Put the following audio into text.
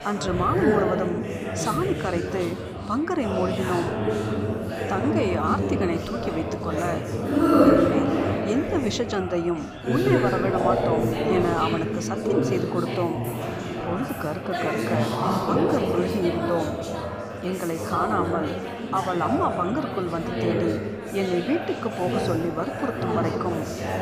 அன்று மாலை முழுவதும் சாணி கரைத்து பங்கரை மூழ்கினோம் தங்கை ஆர்த்திகனை தூக்கி வைத்து கொள்ள இனிமேல் எந்த விஷஜந்தையும் உள்ளே வரவிட மாட்டோம் என அவனுக்கு சத்தியம் செய்து கொடுத்தோம் பொழுது கறுக்க கறுக்க பங்கர் இருந்தோம் எங்களை காணாமல் அவள் அம்மா பங்கருக்குள் வந்து தேடி என்னை வீட்டுக்கு போக சொல்லி வற்புறுத்தும் வரைக்கும்